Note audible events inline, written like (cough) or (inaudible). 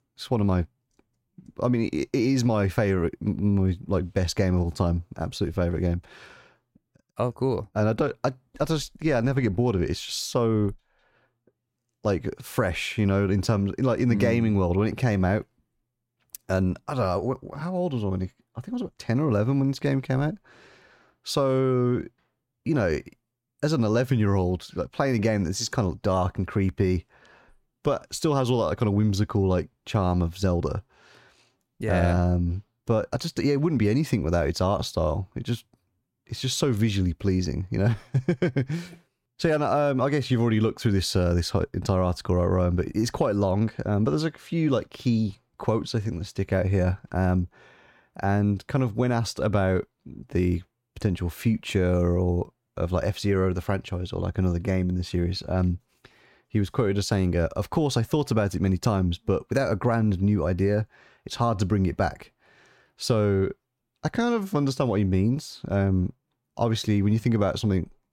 It's one of my I mean, it is my favorite my, like best game of all time. Absolute favorite game. Oh cool. And I don't I, I just yeah, I never get bored of it. It's just so like fresh, you know, in terms of, like in the mm. gaming world when it came out. And I don't know how old was I when I I think I was about 10 or 11 when this game came out. So, you know, as an eleven-year-old like playing a game that's just kind of dark and creepy, but still has all that kind of whimsical like charm of Zelda. Yeah, um, but I just yeah, it wouldn't be anything without its art style. It just it's just so visually pleasing, you know. (laughs) so yeah, and, um, I guess you've already looked through this uh, this entire article, right, Ryan? But it's quite long. Um, but there's a few like key quotes I think that stick out here. Um, And kind of when asked about the potential future or of like F Zero, the franchise, or like another game in the series. Um, he was quoted as saying, uh, "Of course, I thought about it many times, but without a grand new idea, it's hard to bring it back." So, I kind of understand what he means. Um, obviously, when you think about something